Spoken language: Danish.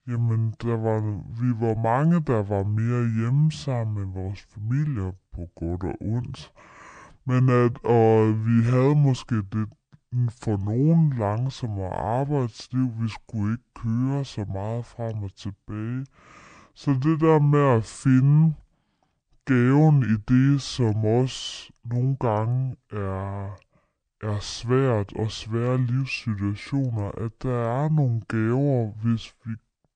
Jamen, der var, vi var mange, der var mere hjemme sammen med vores familier, på godt og ondt. Men at og vi havde måske for nogen langsommere arbejdsliv, vi skulle ikke køre så meget frem og tilbage. Så det der med at finde gaven i det, som også nogle gange er, er svært og svære livssituationer, at der er nogle gaver, hvis vi,